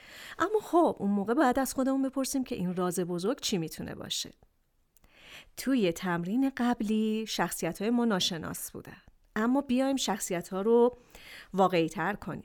اما خب اون موقع باید از خودمون بپرسیم که این راز بزرگ چی میتونه باشه توی تمرین قبلی شخصیت های ما ناشناس بودن اما بیایم شخصیت ها رو واقعی تر